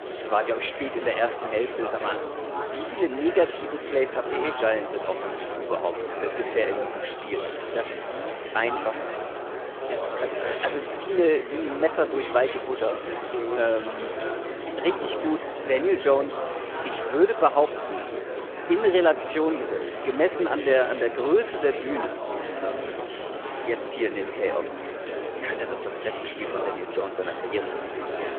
war glaube ich spät in der ersten Hälfte. Sag mal, wie viele negative Plays hatten mhm. die Giants jetzt offensiv überhaupt äh, bisher in diesem Spiel? Das lief einfach. Das, das also wie eine wie ein Messer durch weiche Butter. Mhm. Ähm, Richtig gut, Daniel Jones, ich würde behaupten, in Relation gesetzt, gemessen an der, an der Größe der Bühne, ähm, jetzt hier in den Playoffs, könnte das das beste Spiel von Daniel Jones seiner Karriere gewesen sein?